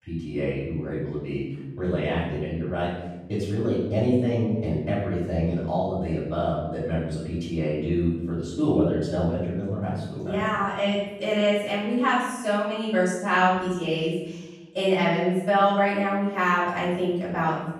pta who were able to be really active and you're right it's really anything and everything and all of the above that members of PTA do for the school whether it's an elementary middle or high school. Right? Yeah, it it is and we have so many versatile PTAs in Evansville. Right now we have I think about